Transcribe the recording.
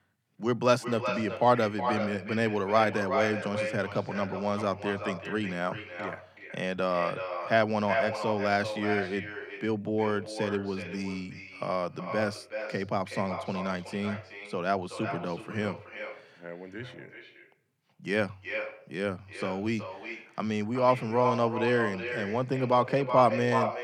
we're blessed enough to be a part of it, being been able to ride that wave. Joints just had a couple number ones out there, I think three now. Yeah. And uh had one on XO last year. It Billboard said it was the uh the best. K-pop song of 2019. So that was super dope for him. And one this year. Yeah. Yeah. So we I mean, we often rolling over there and and one thing about K-pop, man,